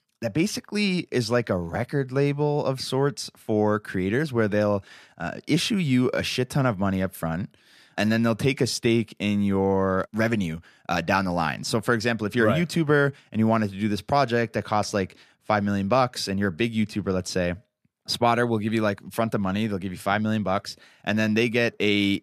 that basically is like a record label of sorts for creators where they'll uh, issue you a shit ton of money up front. And then they'll take a stake in your revenue uh, down the line. So, for example, if you're right. a YouTuber and you wanted to do this project that costs like five million bucks and you're a big YouTuber, let's say spotter will give you like front of money they'll give you five million bucks and then they get a,